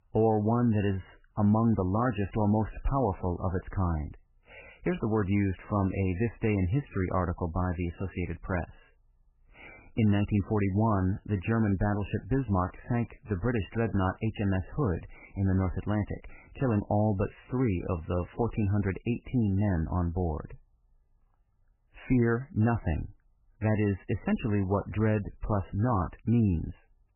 or one that is among the largest or most powerful of its kind. Here is the word used from a This Day in History article by the Associated Press in nineteen forty one the german battleship bismarck sank the british dreadnought h m s hood in the north atlantic killing all but three of the fourteen hundred eighteen men on board. fear nothing that is essentially what dread plus not means